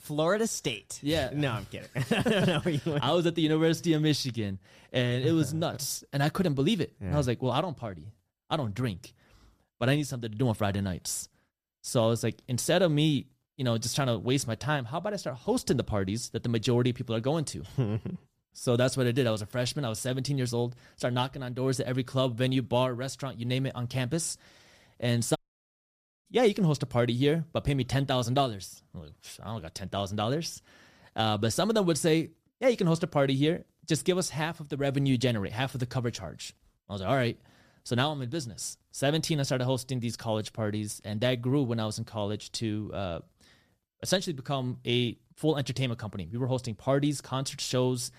florida state yeah no i'm kidding I, I was at the university of michigan and it was nuts and i couldn't believe it yeah. and i was like well i don't party i don't drink but i need something to do on friday nights so i was like instead of me you know just trying to waste my time how about i start hosting the parties that the majority of people are going to so that's what i did i was a freshman i was 17 years old start knocking on doors at every club venue bar restaurant you name it on campus and some "Yeah, you can host a party here, but pay me ten thousand dollars." Like, I don't got ten thousand uh, dollars. But some of them would say, "Yeah, you can host a party here. Just give us half of the revenue generate, half of the cover charge." I was like, all right. So now I'm in business. Seventeen, I started hosting these college parties, and that grew when I was in college to uh, essentially become a full entertainment company. We were hosting parties, concerts, shows.